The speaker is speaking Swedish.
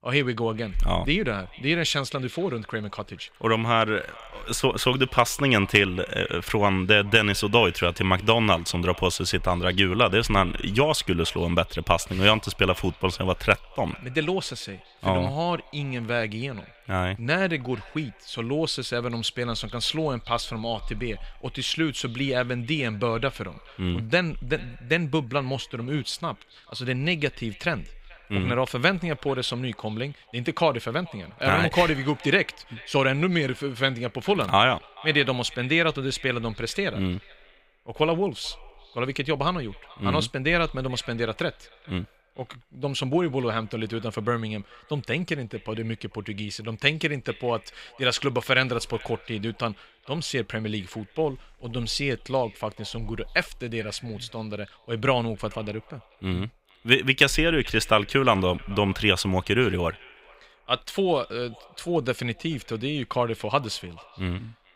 och here vi går igen. Det är ju det här Det är den känslan du får runt Cramer Cottage Och de här så, Såg du passningen till eh, Från Dennis och tror jag till McDonalds Som drar på sig sitt andra gula Det är sån här Jag skulle slå en bättre passning Och jag har inte spelat fotboll sedan jag var 13 Men det låser sig För ja. de har ingen väg igenom Nej. När det går skit Så låser sig även de spelarna som kan slå en pass från A till B Och till slut så blir även det en börda för dem mm. och den, den, den, den bubblan måste de ut snabbt Alltså det är en negativ trend Mm. Och när du har förväntningar på det som nykomling Det är inte cardiff förväntningen Även Nej. om Cardiff går upp direkt mm. Så har du ännu mer förväntningar på follen. Ah, ja. Med det de har spenderat och det spelar de presterar mm. Och kolla Wolves! Kolla vilket jobb han har gjort Han mm. har spenderat men de har spenderat rätt mm. Och de som bor i Wolohemta och lite utanför Birmingham De tänker inte på att det är mycket portugiser De tänker inte på att deras klubb har förändrats på kort tid Utan de ser Premier League-fotboll Och de ser ett lag faktiskt som går efter deras motståndare Och är bra nog för att vara där uppe mm. Vilka ser du i kristallkulan då, de tre som åker ur i år? Ja, två, två definitivt, och det är ju Cardiff och Huddersfield